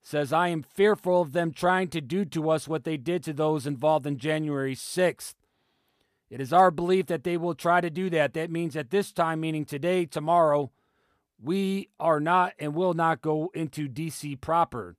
says, "I am fearful of them trying to do to us what they did to those involved in January 6th. It is our belief that they will try to do that. That means at this time, meaning today, tomorrow." We are not and will not go into DC proper.